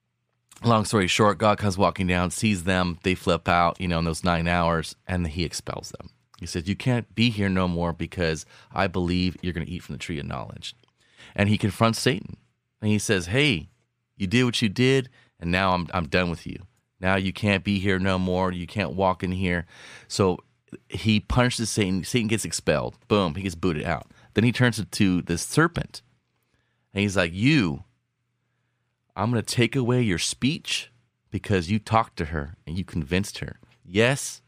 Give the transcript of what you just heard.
long story short, God comes walking down, sees them, they flip out, you know, in those nine hours, and he expels them. He says, You can't be here no more because I believe you're gonna eat from the tree of knowledge. And he confronts Satan and he says, Hey, you did what you did, and now I'm, I'm done with you. Now you can't be here no more. You can't walk in here. So he punishes Satan. Satan gets expelled. Boom, he gets booted out. Then he turns to the serpent, and he's like, "You, I'm gonna take away your speech because you talked to her and you convinced her. Yes,